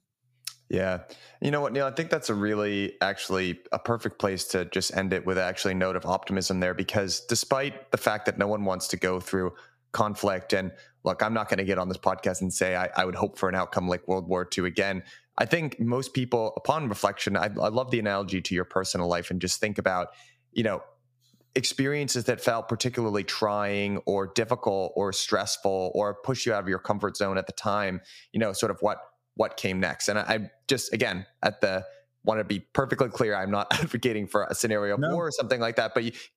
Yeah, you know what, Neil? I think that's a really actually a perfect place to just end it with actually a note of optimism there, because despite the fact that no one wants to go through conflict, and look, I'm not going to get on this podcast and say I, I would hope for an outcome like World War II again. I think most people upon reflection, I, I love the analogy to your personal life and just think about, you know, experiences that felt particularly trying or difficult or stressful or push you out of your comfort zone at the time, you know, sort of what, what came next. And I, I just, again, at the want to be perfectly clear, I'm not advocating for a scenario no. more or something like that, but you,